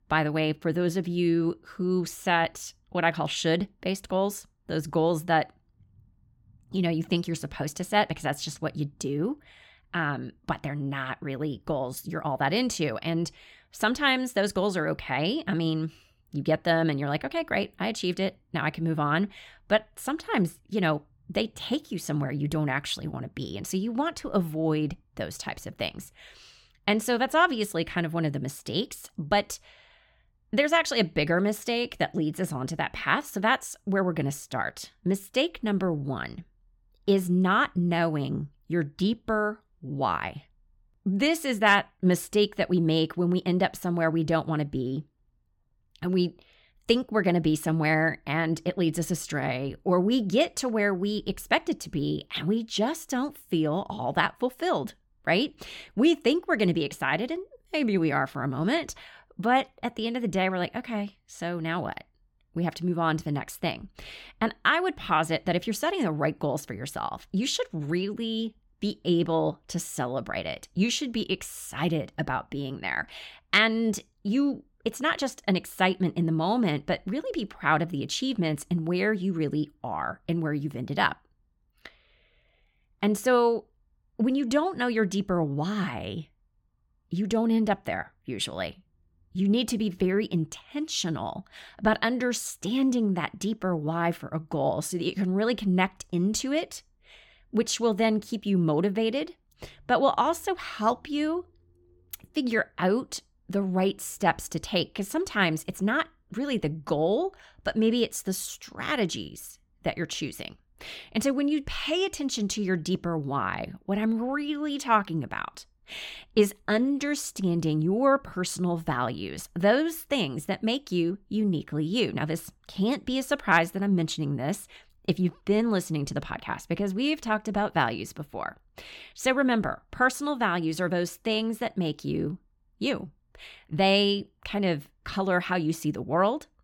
by the way for those of you who set what i call should based goals those goals that you know, you think you're supposed to set because that's just what you do, um, but they're not really goals you're all that into. And sometimes those goals are okay. I mean, you get them and you're like, okay, great, I achieved it. Now I can move on. But sometimes, you know, they take you somewhere you don't actually want to be. And so you want to avoid those types of things. And so that's obviously kind of one of the mistakes, but there's actually a bigger mistake that leads us onto that path. So that's where we're going to start. Mistake number one. Is not knowing your deeper why. This is that mistake that we make when we end up somewhere we don't wanna be and we think we're gonna be somewhere and it leads us astray, or we get to where we expect it to be and we just don't feel all that fulfilled, right? We think we're gonna be excited and maybe we are for a moment, but at the end of the day, we're like, okay, so now what? we have to move on to the next thing. And I would posit that if you're setting the right goals for yourself, you should really be able to celebrate it. You should be excited about being there. And you it's not just an excitement in the moment, but really be proud of the achievements and where you really are and where you've ended up. And so, when you don't know your deeper why, you don't end up there usually. You need to be very intentional about understanding that deeper why for a goal so that you can really connect into it, which will then keep you motivated, but will also help you figure out the right steps to take. Because sometimes it's not really the goal, but maybe it's the strategies that you're choosing. And so when you pay attention to your deeper why, what I'm really talking about. Is understanding your personal values, those things that make you uniquely you. Now, this can't be a surprise that I'm mentioning this if you've been listening to the podcast, because we've talked about values before. So remember, personal values are those things that make you you. They kind of color how you see the world,